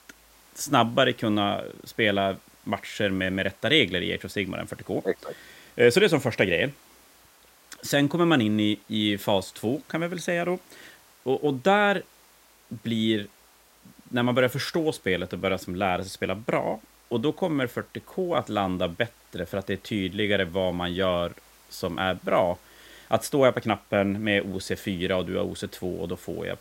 snabbare kunna spela matcher med, med rätta regler i Sigmar än 40k Så det är som första grejen Sen kommer man in i, i fas 2 kan vi väl säga då Och, och där blir när man börjar förstå spelet och börjar lära sig spela bra, och då kommer 40K att landa bättre för att det är tydligare vad man gör som är bra. Att står jag på knappen med OC4 och du har OC2, och då får jag